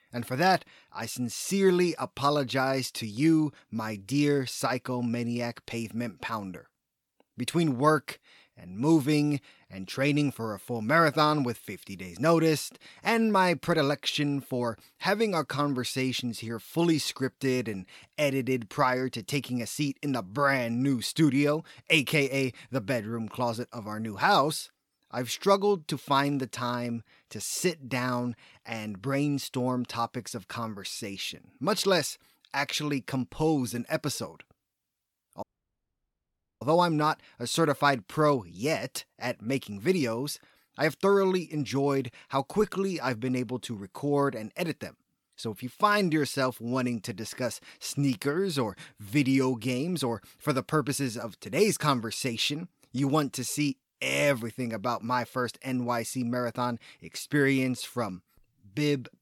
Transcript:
And for that, I sincerely apologize to you, my dear psychomaniac pavement pounder. Between work and moving and training for a full marathon with 50 days' notice, and my predilection for having our conversations here fully scripted and edited prior to taking a seat in the brand new studio, aka the bedroom closet of our new house. I've struggled to find the time to sit down and brainstorm topics of conversation, much less actually compose an episode. Although I'm not a certified pro yet at making videos, I have thoroughly enjoyed how quickly I've been able to record and edit them. So if you find yourself wanting to discuss sneakers or video games, or for the purposes of today's conversation, you want to see Everything about my first NYC marathon experience from bib